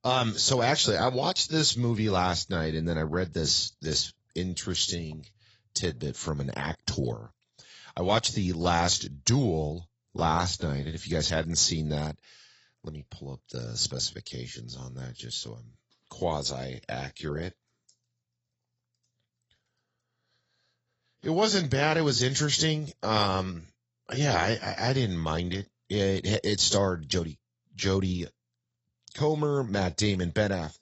Um so actually, I watched this movie last night and then I read this this interesting tidbit from an actor i watched the last duel last night and if you guys hadn't seen that let me pull up the specifications on that just so i'm quasi accurate it wasn't bad it was interesting um yeah I, I i didn't mind it it it starred jody jody comer matt Damon, Ben Aff